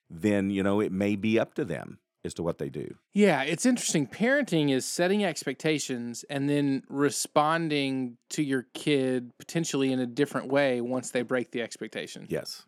then you know, it may be up to them. As to what they do. Yeah, it's interesting. Parenting is setting expectations and then responding to your kid potentially in a different way once they break the expectation. Yes.